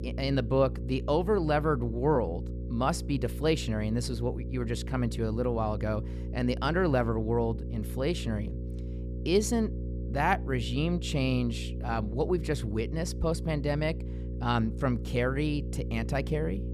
in the book, the overlevered world must be deflationary, and this is what we, you were just coming to a little while ago. And the underlevered world, inflationary. Isn't that regime change? Um, what we've just witnessed post-pandemic, um, from carry to anti-carry.